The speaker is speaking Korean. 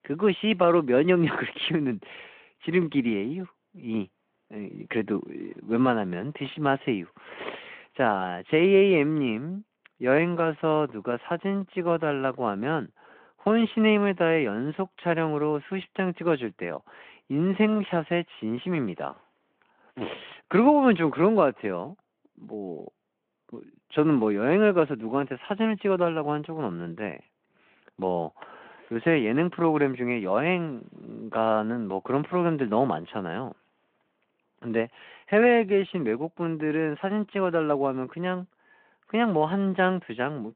그것이 바로 면역력을 키우는 지름길이에요 이 그래도 웬만하면 드시마세요 자 (JAM) 님 여행 가서 누가 사진 찍어달라고 하면 혼신의 힘을 다해 연속 촬영으로 수십 장 찍어줄 때요. 인생샷의 진심입니다. 그러고 보면 좀 그런 것 같아요. 뭐, 뭐 저는 뭐 여행을 가서 누구한테 사진을 찍어달라고 한 적은 없는데, 뭐, 요새 예능 프로그램 중에 여행가는 뭐 그런 프로그램들 너무 많잖아요. 근데 해외에 계신 외국분들은 사진 찍어달라고 하면 그냥, 그냥 뭐한 장, 두 장,